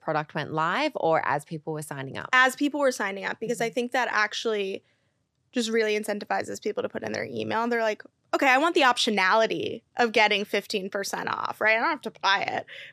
product went live, or as people were signing up. As people were signing up, because mm-hmm. I think that actually really incentivizes people to put in their email. And they're like, okay, I want the optionality of getting 15% off, right? I don't have to buy it,